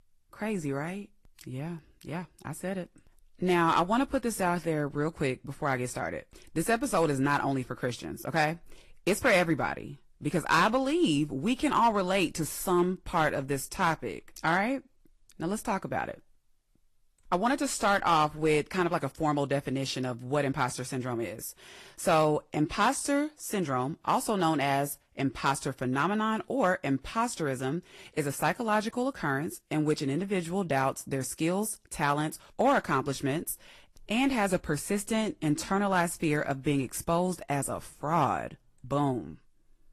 Crazy, right? Yeah, yeah, I said it. Now, I want to put this out there real quick before I get started. This episode is not only for Christians, okay? It's for everybody because I believe we can all relate to some part of this topic, all right? Now, let's talk about it. I wanted to start off with kind of like a formal definition of what imposter syndrome is. So, imposter syndrome, also known as Imposter phenomenon or imposterism is a psychological occurrence in which an individual doubts their skills, talents, or accomplishments and has a persistent internalized fear of being exposed as a fraud. Boom.